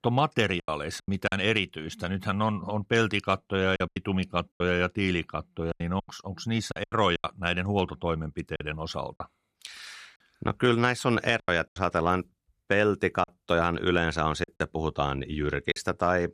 mitään erityistä? Nythän on, on peltikattoja ja bitumikattoja ja tiilikattoja, niin onko niissä eroja näiden huoltotoimenpiteiden osalta? No, kyllä näissä on eroja. Jos ajatellaan peltikattoja, on yleensä puhutaan jyrkistä tai